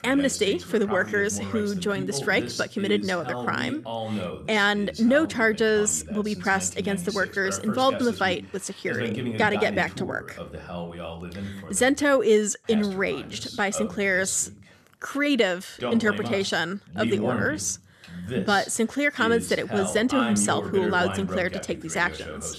amnesty for the workers who joined the strike but committed no other crime, and no charges will be pressed against the workers involved in the fight with security. Gotta get back to work. Zento is enraged by Sinclair's creative interpretation of the orders, but Sinclair comments that it was Zento himself who allowed Sinclair to take these actions.